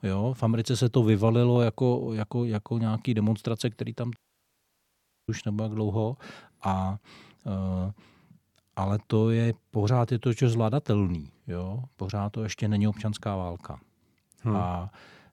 jo. V Americe se to vyvalilo jako, jako, jako nějaký demonstrace, který tam trvají už nebo jak dlouho a e, ale to je pořád je to zvládatelný, jo, pořád to ještě není občanská válka. Hmm. A